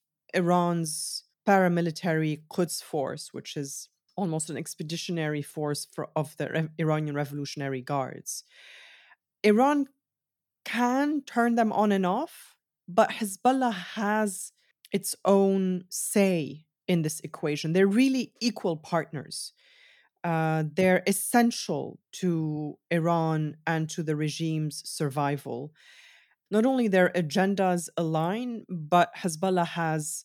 Iran's. Paramilitary Quds Force, which is almost an expeditionary force for, of the Re- Iranian Revolutionary Guards, Iran can turn them on and off, but Hezbollah has its own say in this equation. They're really equal partners. Uh, they're essential to Iran and to the regime's survival. Not only their agendas align, but Hezbollah has